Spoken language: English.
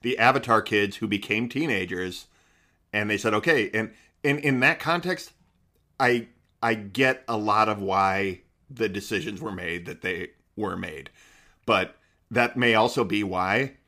the Avatar kids who became teenagers and they said, okay, and, and in that context, I I get a lot of why the decisions were made that they were made. But that may also be why